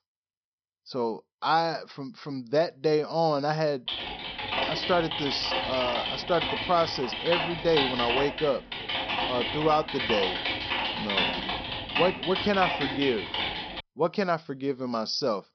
so i from from that day on i had i started this uh i started the process every day when i wake up uh throughout the day you no know, what what can i forgive what can I forgive in myself